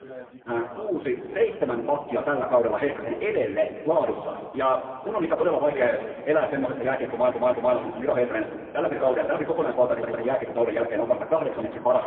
kuusi, seitsemän pakkia tällä kaudella Heiskasen edelle laadussa. Ja mun on ikä todella vaikea elää semmoisessa jääkiekko-maailmassa, missä Miro Heiskanen tällaisen kauden, tällaisen kokonaisvaltaisen jääkiekko-kauden jälkeen on vasta kahdeksanneksi paras